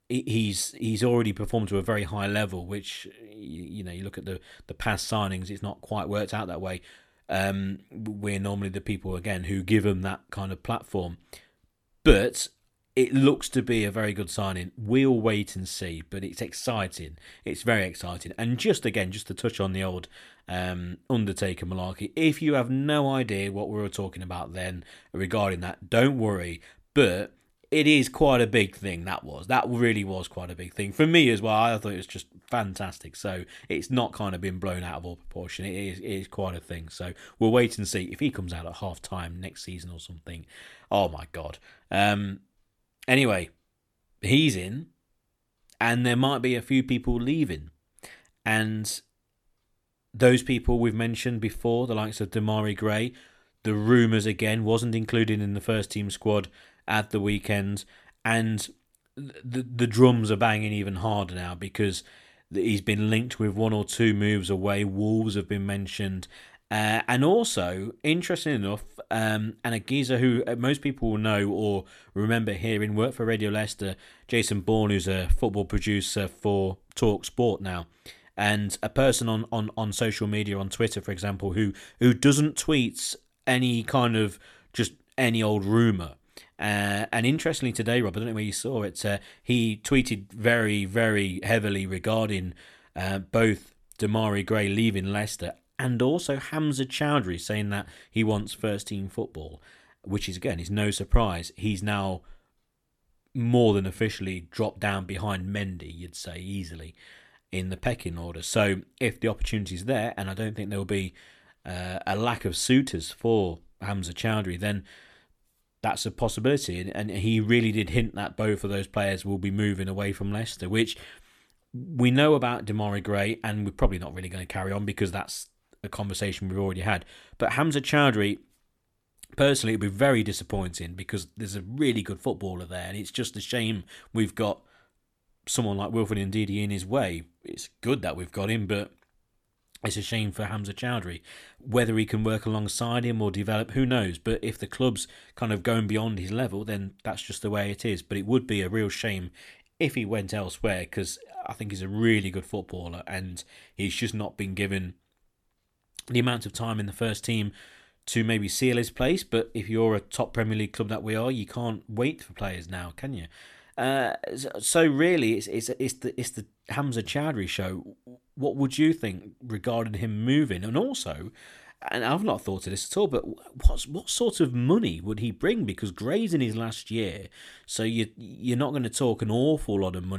he's he's already performed to a very high level. Which you know, you look at the the past signings, it's not quite worked out that way. Um, we're normally the people again who give him that kind of platform, but. It looks to be a very good signing. We'll wait and see. But it's exciting. It's very exciting. And just again, just to touch on the old um Undertaker Malarkey. If you have no idea what we were talking about then regarding that, don't worry. But it is quite a big thing, that was. That really was quite a big thing. For me as well. I thought it was just fantastic. So it's not kind of been blown out of all proportion. It is it is quite a thing. So we'll wait and see if he comes out at half time next season or something. Oh my god. Um Anyway, he's in, and there might be a few people leaving. And those people we've mentioned before, the likes of Damari Gray, the rumours again, wasn't included in the first team squad at the weekend. And the, the drums are banging even harder now because he's been linked with one or two moves away. Wolves have been mentioned. Uh, and also interestingly enough um and a geezer who most people will know or remember here in work for Radio Leicester Jason Bourne who's a football producer for Talk Sport now and a person on, on, on social media on Twitter for example who who doesn't tweets any kind of just any old rumor uh, and interestingly today Rob I don't know where you saw it uh, he tweeted very very heavily regarding uh, both Damari Gray leaving Leicester and also Hamza Chowdhury saying that he wants first team football, which is again is no surprise. He's now more than officially dropped down behind Mendy, you'd say easily, in the pecking order. So if the opportunity is there, and I don't think there will be uh, a lack of suitors for Hamza Chowdhury, then that's a possibility. And he really did hint that both of those players will be moving away from Leicester, which we know about DeMari Gray, and we're probably not really going to carry on because that's a conversation we've already had. But Hamza Chowdhury, personally, it would be very disappointing because there's a really good footballer there and it's just a shame we've got someone like Wilfred Indidi in his way. It's good that we've got him, but it's a shame for Hamza Chowdhury. Whether he can work alongside him or develop, who knows? But if the club's kind of going beyond his level, then that's just the way it is. But it would be a real shame if he went elsewhere because I think he's a really good footballer and he's just not been given... The amount of time in the first team to maybe seal his place, but if you're a top Premier League club that we are, you can't wait for players now, can you? Uh, so, really, it's, it's, it's, the, it's the Hamza Chowdhury show. What would you think regarding him moving? And also, and I've not thought of this at all, but what's, what sort of money would he bring? Because Gray's in his last year, so you, you're not going to talk an awful lot of